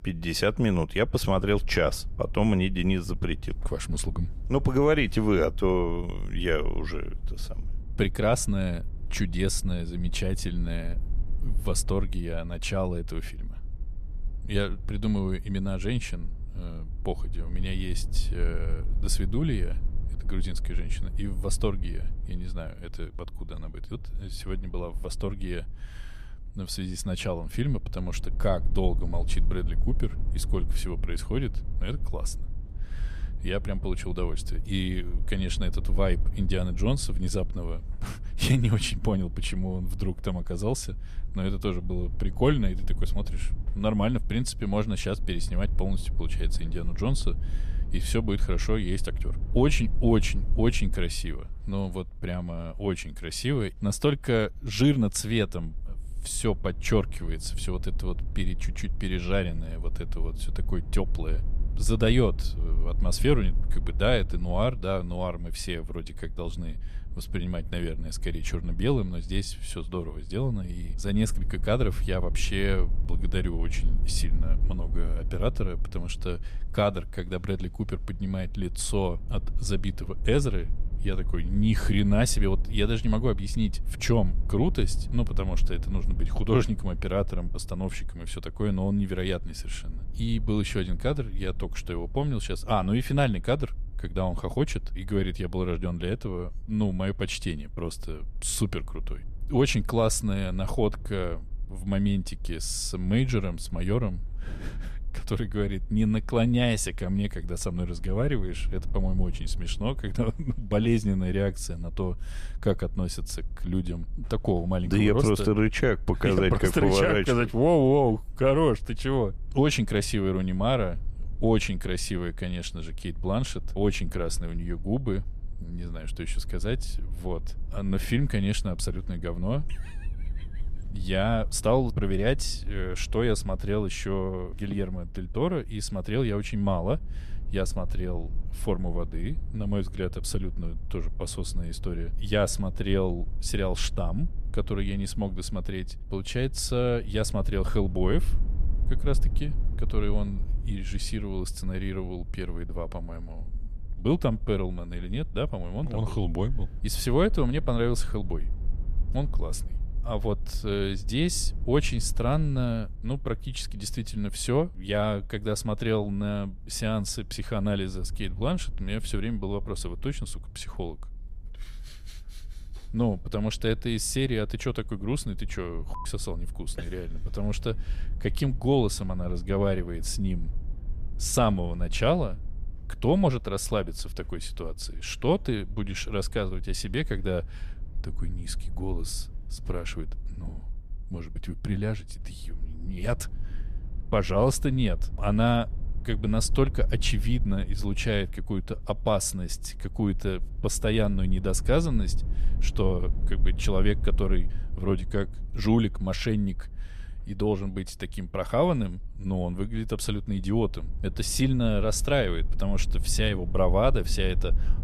50 минут, я посмотрел час, потом мне Денис запретил. К вашим услугам. Ну, поговорите вы, а то я уже это самое. Прекрасное, чудесное, замечательное, в восторге я начало этого фильма. Я придумываю имена женщин э, походе. У меня есть э, свидулия это грузинская женщина. И в восторге я не знаю, это откуда она будет. Вот, сегодня была в восторге в связи с началом фильма, потому что как долго молчит Брэдли Купер и сколько всего происходит, ну, это классно. Я прям получил удовольствие. И, конечно, этот вайб Индианы Джонса внезапного. я не очень понял, почему он вдруг там оказался. Но это тоже было прикольно. И ты такой смотришь нормально, в принципе, можно сейчас переснимать полностью, получается, Индиану Джонса. И все будет хорошо, есть актер. Очень-очень-очень красиво. Ну, вот прямо очень красиво. Настолько жирно цветом все подчеркивается, все вот это вот пере, чуть-чуть пережаренное вот это вот все такое теплое задает атмосферу, как бы, да, это нуар, да, нуар мы все вроде как должны воспринимать, наверное, скорее черно-белым, но здесь все здорово сделано, и за несколько кадров я вообще благодарю очень сильно много оператора, потому что кадр, когда Брэдли Купер поднимает лицо от забитого Эзры, я такой, ни хрена себе. Вот я даже не могу объяснить, в чем крутость. Ну, потому что это нужно быть художником, оператором, постановщиком и все такое. Но он невероятный совершенно. И был еще один кадр. Я только что его помнил сейчас. А, ну и финальный кадр когда он хохочет и говорит, я был рожден для этого, ну, мое почтение, просто супер крутой. Очень классная находка в моментике с мейджером, с майором, который говорит, не наклоняйся ко мне, когда со мной разговариваешь. Это, по-моему, очень смешно, когда болезненная реакция на то, как относятся к людям такого маленького Да я роста. просто рычаг показать, я как просто рычаг показать, воу, воу, хорош, ты чего? Очень красивая Руни Мара, очень красивая, конечно же, Кейт Бланшет, очень красные у нее губы. Не знаю, что еще сказать. Вот. А Но фильм, конечно, абсолютное говно. Я стал проверять, что я смотрел еще Гильермо Дель Торо, и смотрел я очень мало. Я смотрел «Форму воды», на мой взгляд, абсолютно тоже пососная история. Я смотрел сериал «Штамм», который я не смог досмотреть. Получается, я смотрел «Хеллбоев», как раз-таки, который он и режиссировал, и сценарировал первые два, по-моему. Был там Перлман или нет, да, по-моему? Он, он там... «Хеллбой» был. Из всего этого мне понравился «Хеллбой». Он классный. А вот э, здесь очень странно, ну, практически действительно все. Я когда смотрел на сеансы психоанализа с Кейт Бланшет, у меня все время был вопрос: а вот точно, сука, психолог? Ну, потому что это из серии: А ты что такой грустный? Ты че, хуй сосал невкусный, реально? Потому что каким голосом она разговаривает с ним с самого начала, кто может расслабиться в такой ситуации? Что ты будешь рассказывать о себе, когда такой низкий голос спрашивает, ну, может быть, вы приляжете? Да нет. Пожалуйста, нет. Она как бы настолько очевидно излучает какую-то опасность, какую-то постоянную недосказанность, что как бы человек, который вроде как жулик, мошенник, и должен быть таким прохаванным, но он выглядит абсолютно идиотом. Это сильно расстраивает, потому что вся его бравада, вся эта